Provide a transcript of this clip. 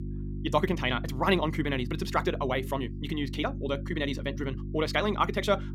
Your Docker container—it's running on Kubernetes, but it's abstracted away from you. You can use KEDA or the Kubernetes event-driven auto-scaling architecture